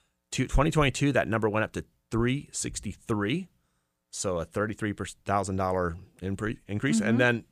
To 2022 that number went up to 363. So a 33 thousand in dollar pre- increase. Mm-hmm. And then